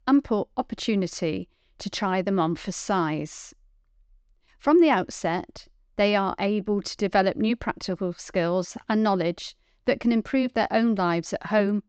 ample opportunity to try them on for size from the outset they are able to develop new practical skills and knowledge that can improve their own lives at home